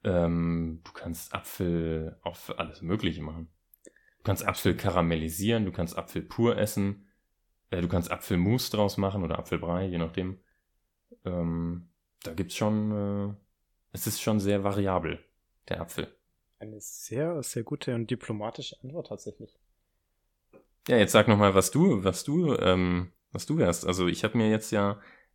du kannst Apfel auf alles Mögliche machen. Du kannst Apfel karamellisieren. Du kannst Apfel pur essen. Äh, du kannst Apfelmus draus machen oder Apfelbrei, je nachdem. Ähm, da gibt es schon. Äh, es ist schon sehr variabel. Der Apfel. Eine sehr, sehr gute und diplomatische Antwort tatsächlich. Ja, jetzt sag noch mal, was du, was du, ähm, was du wärst. Also ich habe mir jetzt ja